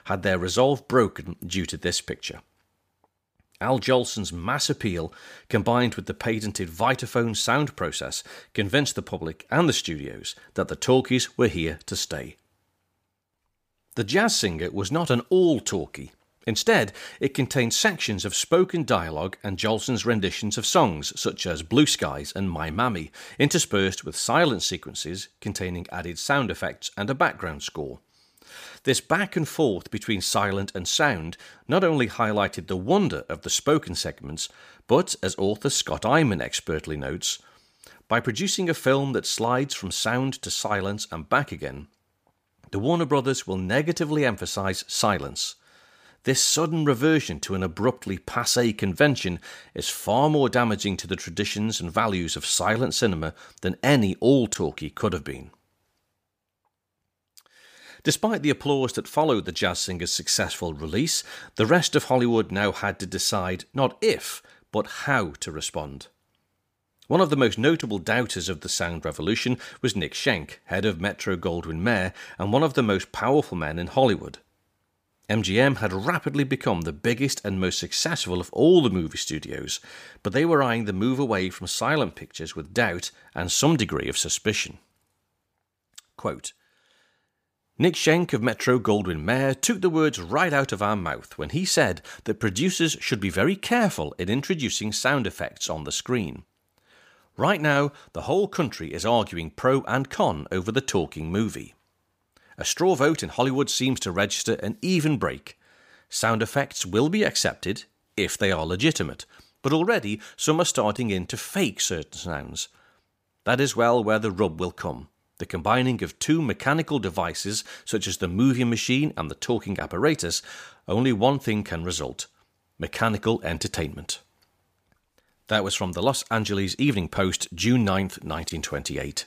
had their resolve broken due to this picture. Al Jolson's mass appeal, combined with the patented Vitaphone sound process, convinced the public and the studios that the Talkies were here to stay. The jazz singer was not an all Talkie instead it contains sections of spoken dialogue and jolson's renditions of songs such as blue skies and my mammy interspersed with silent sequences containing added sound effects and a background score this back and forth between silent and sound not only highlighted the wonder of the spoken segments but as author scott eiman expertly notes by producing a film that slides from sound to silence and back again the warner brothers will negatively emphasize silence this sudden reversion to an abruptly passe convention is far more damaging to the traditions and values of silent cinema than any all talkie could have been. Despite the applause that followed the jazz singer's successful release, the rest of Hollywood now had to decide not if, but how to respond. One of the most notable doubters of the sound revolution was Nick Schenk, head of Metro Goldwyn Mayer and one of the most powerful men in Hollywood mgm had rapidly become the biggest and most successful of all the movie studios but they were eyeing the move away from silent pictures with doubt and some degree of suspicion Quote, nick schenk of metro-goldwyn-mayer took the words right out of our mouth when he said that producers should be very careful in introducing sound effects on the screen right now the whole country is arguing pro and con over the talking movie a straw vote in Hollywood seems to register an even break sound effects will be accepted if they are legitimate but already some are starting in to fake certain sounds that is well where the rub will come the combining of two mechanical devices such as the moving machine and the talking apparatus only one thing can result mechanical entertainment that was from the los angeles evening post june 9 1928